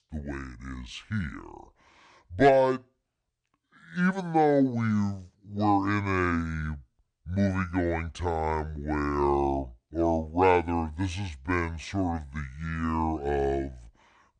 the way it is here. But even though we we're in a movie going time where, or rather, this has been sort of the year of